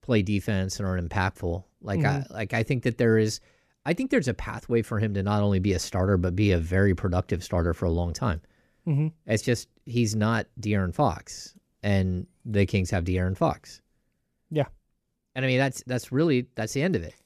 play defense and are impactful. Like mm-hmm. I like I think that there is I think there's a pathway for him to not only be a starter but be a very productive starter for a long time. Mm-hmm. It's just he's not DeAaron Fox and the Kings have DeAaron Fox. Yeah. And I mean that's that's really that's the end of it.